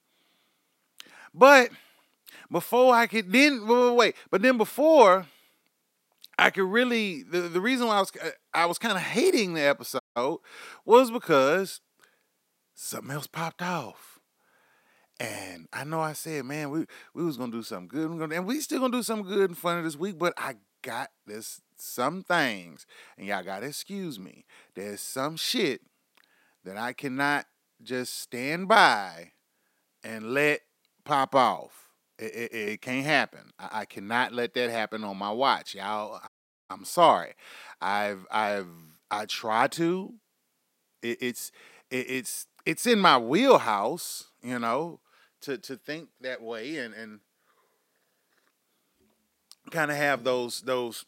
but before i could then wait, wait, wait but then before i could really the, the reason why i was I was kind of hating the episode was because something else popped off and i know i said man we, we was gonna do something good We're gonna, and we still gonna do something good in front of this week but i got this some things and y'all gotta excuse me there's some shit that i cannot just stand by and let pop off. It it it can't happen. I, I cannot let that happen on my watch, y'all. I'm sorry. I've I've I try to. It, it's it, it's it's in my wheelhouse, you know. To to think that way and and kind of have those those